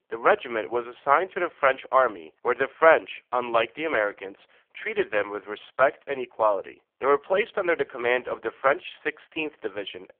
the regiment was assigned to the French Army, where the French, unlike the Americans, treated them with respect and equality. They were placed under the command of the French 16th Division